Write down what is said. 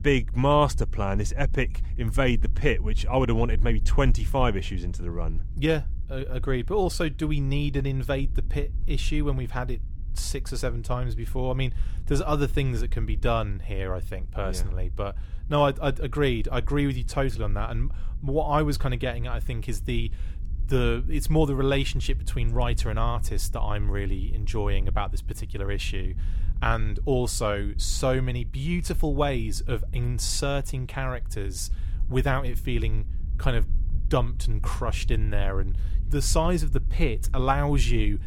big master plan this epic invade the pit which i would have wanted maybe 25 issues into the run yeah agreed but also do we need an invade the pit issue when we've had it six or seven times before i mean there's other things that can be done here i think personally yeah. but no I, I agreed i agree with you totally on that and what i was kind of getting at i think is the the it's more the relationship between writer and artist that i'm really enjoying about this particular issue and also, so many beautiful ways of inserting characters without it feeling kind of dumped and crushed in there. And the size of the pit allows you